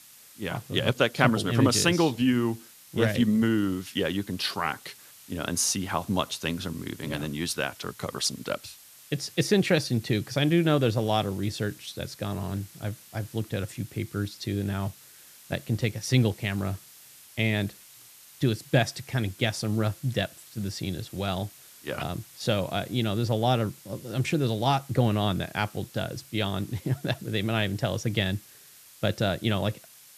Yeah, like yeah. If that camera's from a single view, right. if you move, yeah, you can track, you know, and see how much things are moving, yeah. and then use that to recover some depth. It's it's interesting too, because I do know there's a lot of research that's gone on. I've I've looked at a few papers too. Now, that can take a single camera, and do its best to kind of guess some rough depth to the scene as well. Yeah. Um, so, uh, you know, there's a lot of I'm sure there's a lot going on that Apple does beyond you know, that they might not even tell us again, but uh you know, like